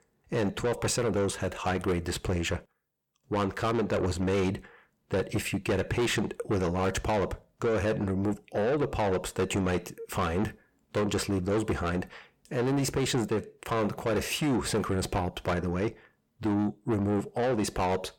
and 12 percent of those had high grade dysplasia. One comment that was made. That if you get a patient with a large polyp, go ahead and remove all the polyps that you might find. Don't just leave those behind. And in these patients, they've found quite a few synchronous polyps, by the way. Do remove all these polyps